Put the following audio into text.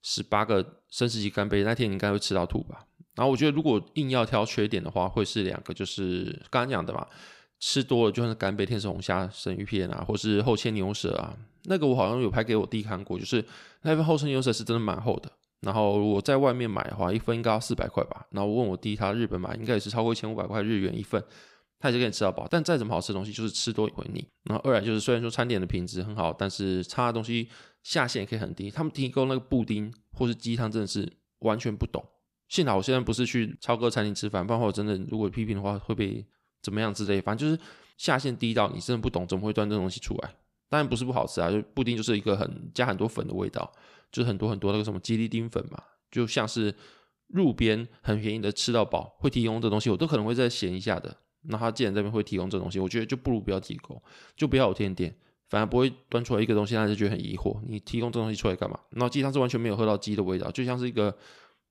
十八个生食级干杯，那天你应该会吃到吐吧？然后我觉得如果硬要挑缺点的话，会是两个，就是刚刚讲的嘛。吃多了就像干杯天使红虾、生鱼片啊，或是厚切牛舌啊，那个我好像有拍给我弟看过，就是那份厚切牛舌是真的蛮厚的。然后我在外面买的话，一份应该要四百块吧。然后我问我弟，他日本买应该也是超过一千五百块日元一份，他也是给你吃到饱。但再怎么好吃的东西，就是吃多也会腻。然后二来就是，虽然说餐点的品质很好，但是差的东西下限也可以很低。他们提供那个布丁或是鸡汤，真的是完全不懂。幸好我现在不是去超哥餐厅吃饭，不然真的如果批评的话会被。怎么样之类，反正就是下限低到你真的不懂，怎么会端这东西出来？当然不是不好吃啊，就布丁就是一个很加很多粉的味道，就是很多很多那个什么吉利丁粉嘛。就像是路边很便宜的吃到饱会提供这东西，我都可能会再咸一下的。那他既然这边会提供这东西，我觉得就不如不要提供就不要有天天点，反而不会端出来一个东西，他就觉得很疑惑，你提供这东西出来干嘛？那鸡汤是完全没有喝到鸡的味道，就像是一个